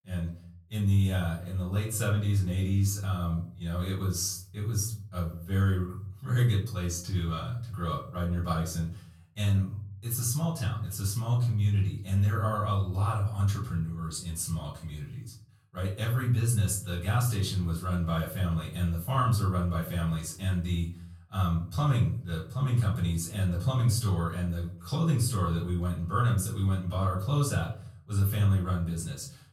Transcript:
and in the uh, in the late seventies and eighties, um, you know, it was it was a very very good place to uh, to grow up, riding your bikes and and. It's a small town. It's a small community. And there are a lot of entrepreneurs in small communities, right? Every business, the gas station was run by a family and the farms are run by families and the um, plumbing, the plumbing companies and the plumbing store and the clothing store that we went in Burnham's that we went and bought our clothes at was a family run business.